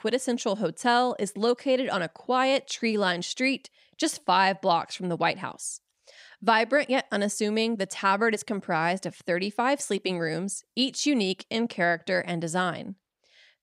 hotel, is located on a quiet tree lined street just five blocks from the White House. Vibrant yet unassuming, the Tabard is comprised of 35 sleeping rooms, each unique in character and design.